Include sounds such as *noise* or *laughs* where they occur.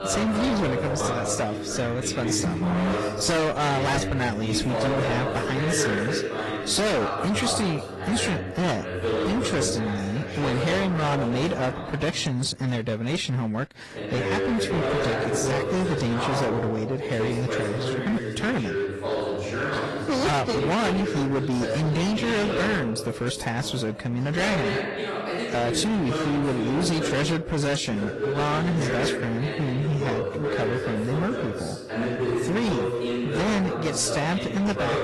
same views when it comes to that stuff. So it's fun stuff. Mm-hmm. So uh, last but not least, we do have behind the scenes. So interesting instrument. Interest, yeah. Interestingly, when Harry and Ron made up predictions in their divination homework, they happened to predict exactly the dangers that would await Harry in the Triwizard Tournament. Uh, *laughs* one, he would be in danger of burns. The first task was of a dragon. Uh, two, he would lose a treasured possession. Ron, his best friend, whom he had to recover from the merpeople people. Three. Then get stabbed in the back